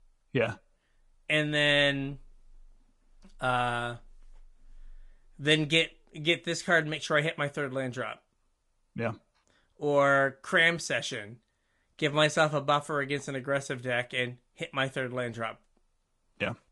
Yeah, and then, uh, then get get this card and make sure i hit my third land drop yeah or cram session give myself a buffer against an aggressive deck and hit my third land drop yeah